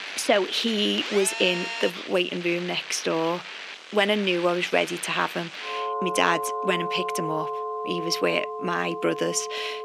So he was in the waiting room next door. When I knew I was ready to have him, my dad went and picked him up. He was with my brothers.